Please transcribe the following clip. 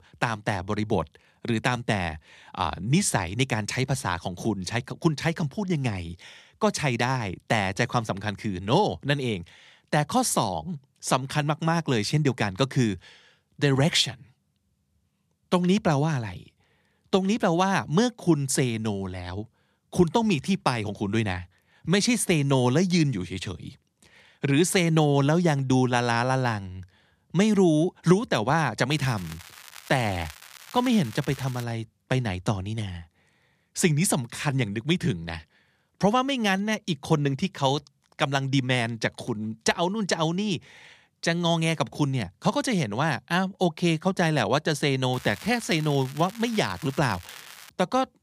ตามแต่บริบทหรือตามแต่นิสัยในการใช้ภาษาของคุณใช้คุณใช้คำพูดยังไงก็ใช้ได้แต่ใจความสำคัญคือ no นั่นเองแต่ข้อสองสำคัญมากๆเลยเช่นเดียวกันก็คือ direction ตรงนี้แปลว่าอะไรตรงนี้แปลว่าเมื่อคุณเซโนแล้วคุณต้องมีที่ไปของคุณด้วยนะไม่ใช่เซโนแล้วยืนอยู่เฉยๆหรือเซโนแล้วยังดูลาลาละลังไม่รู้รู้แต่ว่าจะไม่ทำแต่ก็ไม่เห็นจะไปทำอะไรไปไหนต่อน,นี่นะสิ่งนี้สำคัญอย่างนึกไม่ถึงนะเพราะว่าไม่งั้นนะ่อีกคนหนึ่งที่เขากำลังดีแมนจากคุณจะเอานู่นจะเอานี่จะงอแงกับ ค so okay, no, so, ุณเนี่ยเขาก็จะเห็นว่าอ้าวโอเคเข้าใจแหละว่าจะเซโนแต่แค่เซโนว่าไม่อยากหรือเปล่าแต่ก็